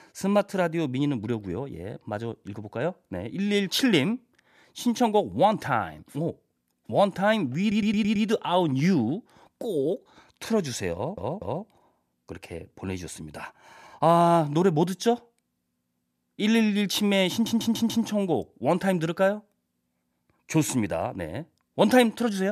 스마트라디오 미니는 무료고요. 예, 마저 읽어볼까요? 네, 117님, 신청곡 원타임. 오, 원타임 위드 아웃 유. 꼭 틀어주세요. 그렇게 보내주셨습니다. 아, 노래 뭐 듣죠? 1117매 신청곡 원타임 들을까요? 좋습니다. 네. 원타임